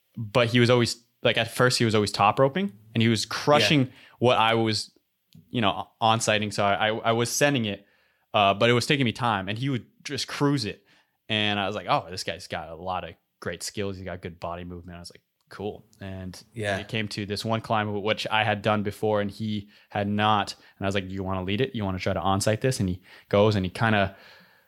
but he was always like at first he was always top roping and he was crushing yeah. what i was you know on sighting so I, I i was sending it uh but it was taking me time and he would just cruise it and i was like oh this guy's got a lot of great skills he's got good body movement i was like cool and yeah it came to this one climb which i had done before and he had not and i was like you want to lead it you want to try to on-site this and he goes and he kind of